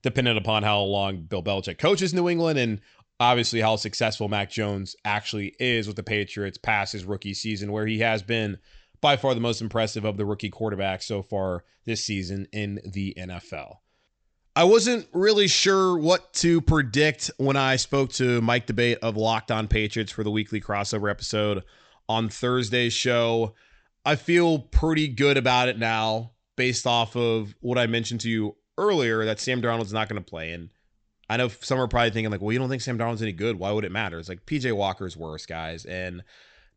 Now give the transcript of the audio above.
dependent upon how long Bill Belichick coaches New England and. Obviously, how successful Mac Jones actually is with the Patriots past his rookie season, where he has been by far the most impressive of the rookie quarterbacks so far this season in the NFL. I wasn't really sure what to predict when I spoke to Mike DeBate of Locked on Patriots for the weekly crossover episode on Thursday's show. I feel pretty good about it now, based off of what I mentioned to you earlier that Sam Darnold's not going to play in. I know some are probably thinking like, well, you don't think Sam Darnold's any good? Why would it matter? It's like PJ Walker's worse, guys. And